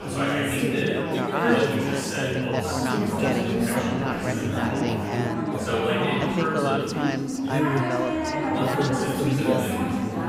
we need to open our eyes. Maybe there's something that we're not getting or we're not recognizing. And I think a lot of times I've developed connections with people